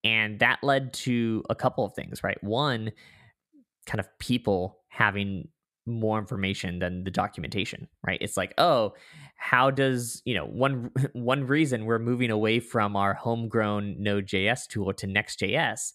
and that led to a couple of things right one kind of people having more information than the documentation right it's like oh how does you know one one reason we're moving away from our homegrown node.js tool to nextjs